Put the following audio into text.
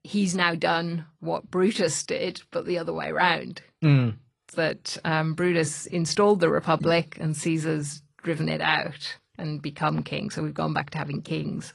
he's now done what Brutus did, but the other way around. Mm. That um, Brutus installed the Republic, and Caesar's driven it out and become king. So, we've gone back to having kings.